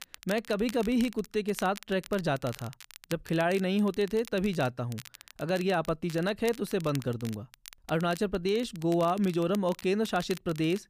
मैं कभी कभी ही कुत्ते के साथ ट्रैक पर जाता था जब खिलाड़ी नहीं होते थे तभी जाता हूँ अगर यह आपत्तिजनक है तो उसे बंद कर दूंगा अरुणाचल प्रदेश गोवा मिज़ोरम और केंद्र शासित प्रदेश